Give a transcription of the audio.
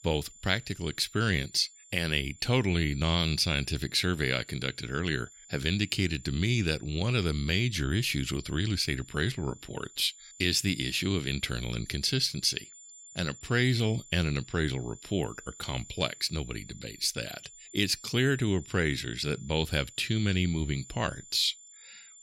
both practical experience and a totally non scientific survey I conducted earlier have indicated to me that one of the major issues with real estate appraisal reports is the issue of internal inconsistency. An appraisal and an appraisal report are complex, nobody debates that. It's clear to appraisers that both have too many moving parts.